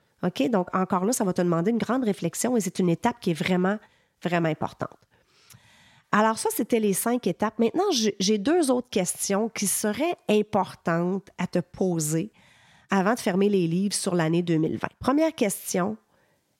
OK? Donc, encore là, ça va te demander une grande réflexion et c'est une étape qui est vraiment, vraiment importante. Alors, ça, c'était les cinq étapes. Maintenant, j'ai deux autres questions qui seraient importantes à te poser avant de fermer les livres sur l'année 2020. Première question